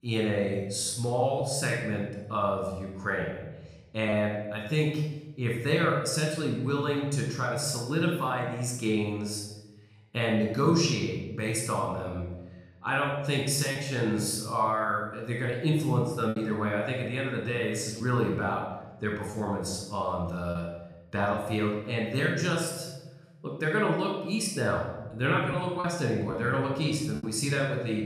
in a small segment of ukraine and i think if they are essentially willing to try to solidify these gains and negotiate based on them i don't think sanctions are they're going to influence them either way i think at the end of the day this is really about their performance on the battlefield and they're just look they're going to look east now they're not going to look west anymore they're going to look east and we see that with the